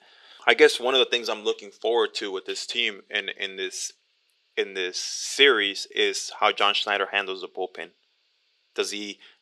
I guess one of the things I'm looking forward to with this team in, in this in this series is how John Schneider handles the bullpen. Does he